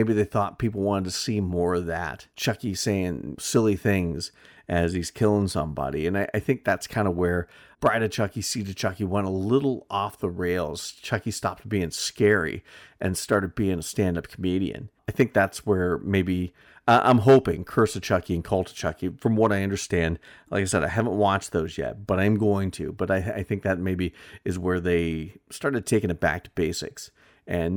they thought people wanted to see more of that. Chucky saying silly things as he's killing somebody. And I, I think that's kind of where Bride of Chucky, Seed of Chucky went a little off the rails. Chucky stopped being scary and started being a stand up comedian. I think that's where maybe uh, I'm hoping Curse of Chucky and Cult of Chucky, from what I understand, like I said, I haven't watched those yet, but I'm going to. But I, I think that maybe is where they started taking it back to basics. And